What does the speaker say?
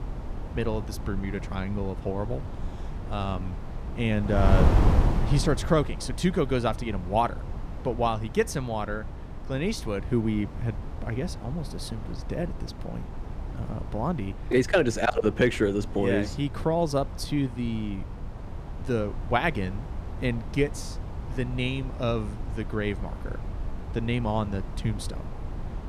middle of this Bermuda Triangle of horrible. Um, and uh, he starts croaking. So Tuco goes off to get him water, but while he gets him water, Glenn Eastwood, who we had I guess almost assumed was dead at this point, uh, blondie. He's kind of just out of the picture at this point. Yes, he crawls up to the the wagon and gets the name of the grave marker the name on the tombstone